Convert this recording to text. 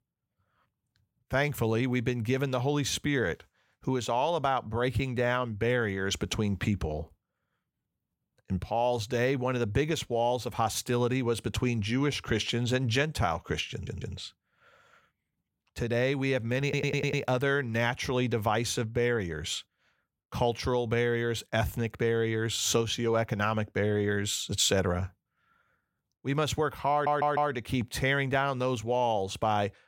Thankfully, we've been given the Holy Spirit, who is all about breaking down barriers between people. In Paul's day, one of the biggest walls of hostility was between Jewish Christians and Gentile Christians. Today, we have many other naturally divisive barriers cultural barriers, ethnic barriers, socioeconomic barriers, etc. We must work hard to keep tearing down those walls by